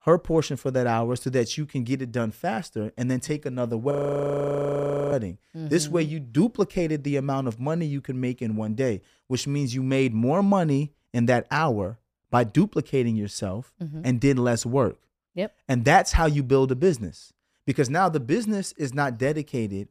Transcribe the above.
her portion for that hour so that you can get it done faster and then take another wedding. Mm-hmm. This way, you duplicated the amount of money you can make in one day, which means you made more money in that hour. By duplicating yourself mm-hmm. and did less work, yep. and that's how you build a business. Because now the business is not dedicated